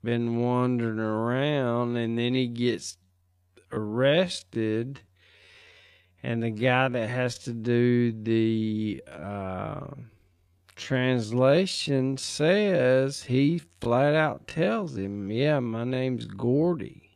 been wandering around, and then he gets arrested, and the guy that has to do the. Uh, translation says he flat out tells him yeah my name's Gordy